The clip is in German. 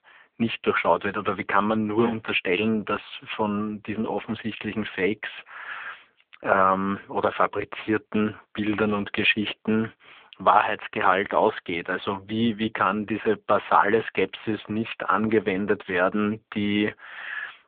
nicht durchschaut wird oder wie kann man nur ja. unterstellen, dass von diesen offensichtlichen Fakes oder fabrizierten Bildern und Geschichten Wahrheitsgehalt ausgeht. Also wie, wie kann diese basale Skepsis nicht angewendet werden, die,